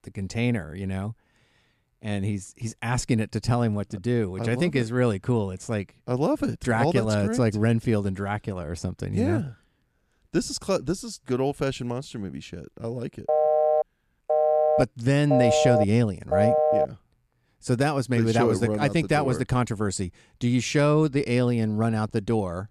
the container, you know. And he's he's asking it to tell him what to do, which I, I, I think it. is really cool. It's like I love it, Dracula. It's great. like Renfield and Dracula or something. You yeah, know? this is cl- this is good old fashioned monster movie shit. I like it. But then they show the alien, right? Yeah. So that was maybe they that was the, I think the that door. was the controversy. Do you show the alien run out the door,